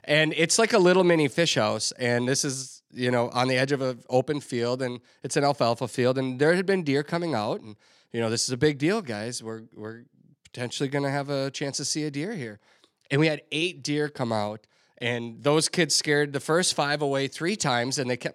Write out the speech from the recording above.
and it's like a little mini fish house and this is you know on the edge of an open field and it's an alfalfa field and there had been deer coming out and you know this is a big deal guys we're, we're potentially going to have a chance to see a deer here and we had eight deer come out, and those kids scared the first five away three times, and they